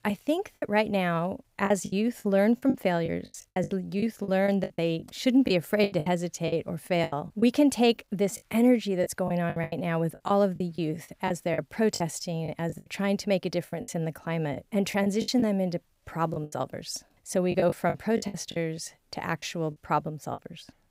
I think that right now, as youth learn from failures, as youth learn that they shouldn't be afraid to hesitate or fail, we can take this energy that's going on right now with all of the youth as they're protesting, as they're trying to make a difference in the climate, and transition them into problem solvers. So we go from protesters to actual problem solvers.